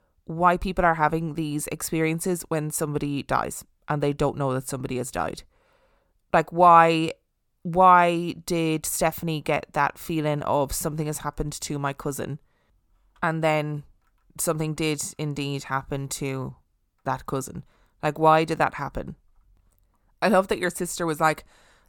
why people are having these experiences when somebody dies and they don't know that somebody has died. Like why why did Stephanie get that feeling of something has happened to my cousin? And then something did indeed happen to that cousin. Like, why did that happen? I love that your sister was like,